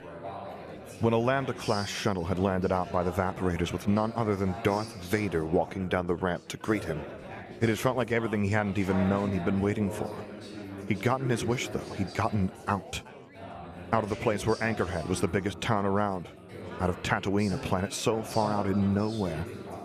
when a lambda class shuttle had landed out by the vaporators with none other than darth vader walking down the ramp to greet him it had felt like everything he hadn't even known he'd been waiting for he'd gotten his wish though he'd gotten out out of the place where anchorhead was the biggest town around. Out of Tatooine, a planet so far out in nowhere